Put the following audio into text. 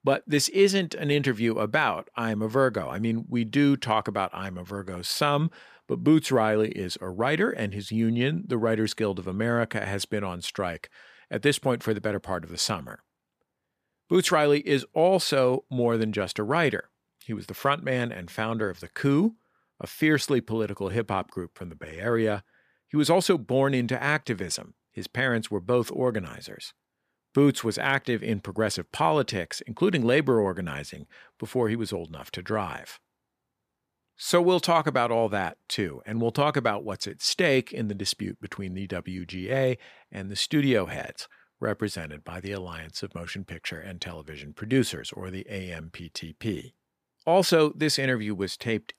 But this isn't an interview about I'm a Virgo. I mean, we do talk about I'm a Virgo some. But Boots Riley is a writer, and his union, the Writers Guild of America, has been on strike at this point for the better part of the summer. Boots Riley is also more than just a writer. He was the frontman and founder of the coup, a fiercely political hip hop group from the Bay Area. He was also born into activism. His parents were both organizers. Boots was active in progressive politics, including labor organizing, before he was old enough to drive. So, we'll talk about all that too. And we'll talk about what's at stake in the dispute between the WGA and the studio heads, represented by the Alliance of Motion Picture and Television Producers, or the AMPTP. Also, this interview was taped